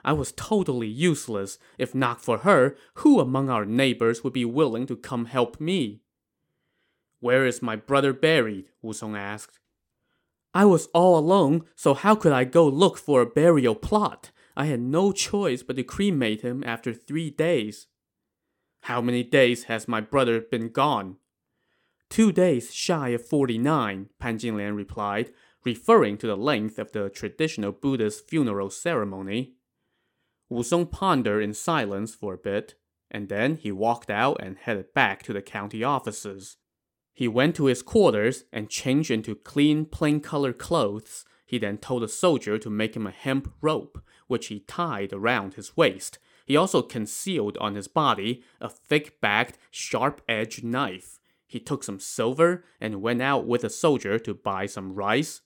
I was totally useless. If not for her, who among our neighbors would be willing to come help me?" Where is my brother buried? Wu Song asked. I was all alone, so how could I go look for a burial plot? I had no choice but to cremate him after three days. How many days has my brother been gone? Two days shy of forty-nine. Pan Jinlian replied, referring to the length of the traditional Buddhist funeral ceremony. Wu Song pondered in silence for a bit, and then he walked out and headed back to the county offices. He went to his quarters and changed into clean, plain-colored clothes. He then told a the soldier to make him a hemp rope. Which he tied around his waist. He also concealed on his body a thick-backed, sharp-edged knife. He took some silver and went out with a soldier to buy some rice,